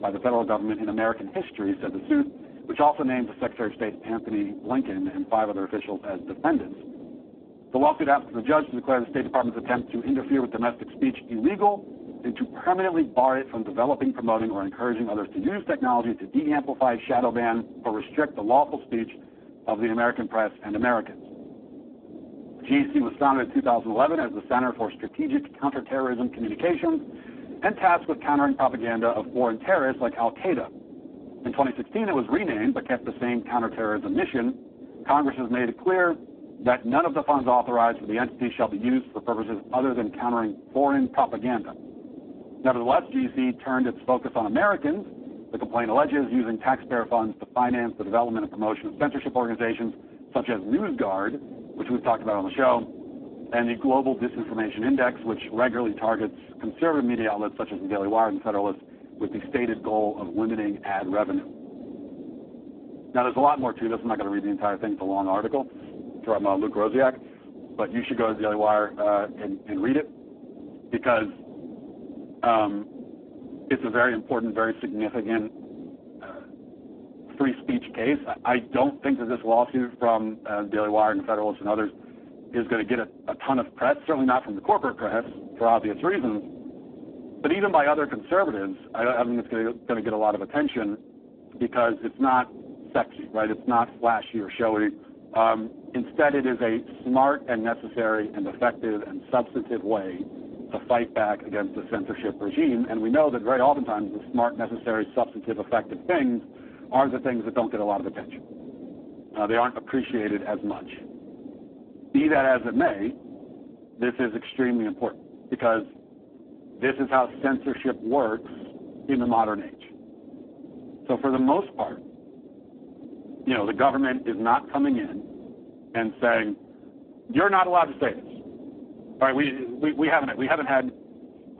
by the federal government in American history, said the suit, which also names the Secretary of State Anthony Blinken and five other officials as defendants. The lawsuit asks the judge to declare the State Department's attempt to interfere with domestic speech illegal and to permanently bar it from developing, promoting, or encouraging others to use technology to de amplify, shadow ban, or restrict the lawful speech of the American press and Americans. GEC was founded in 2011 as the Center for Strategic Counterterrorism Communications and tasked with countering propaganda of foreign terrorists like Al Qaeda. In 2016, it was renamed but kept the same counterterrorism mission. Congress has made it clear. That none of the funds authorized for the entity shall be used for purposes other than countering foreign propaganda. Nevertheless, GC turned its focus on Americans. The complaint alleges using taxpayer funds to finance the development and promotion of censorship organizations such as NewsGuard, which we've talked about on the show, and the Global Disinformation Index, which regularly targets conservative media outlets such as the Daily Wire and the Federalist with the stated goal of limiting ad revenue. Now, there's a lot more to this. I'm not going to read the entire thing, it's a long article. From uh, Luke Rosiak, but you should go to the Daily Wire uh, and, and read it because um, it's a very important, very significant uh, free speech case. I, I don't think that this lawsuit from uh, the Daily Wire and the Federalists and others is gonna get a, a ton of press, certainly not from the corporate press for obvious reasons, but even by other conservatives, I don't, I don't think it's gonna, gonna get a lot of attention because it's not sexy, right? It's not flashy or showy. Um, instead it is a smart and necessary and effective and substantive way to fight back against the censorship regime and we know that very oftentimes the smart necessary substantive effective things are the things that don't get a lot of attention uh, they aren't appreciated as much be that as it may this is extremely important because this is how censorship works in the modern age so for the most part you know the government is not coming in and saying, you're not allowed to say this. All right? We, we we haven't we haven't had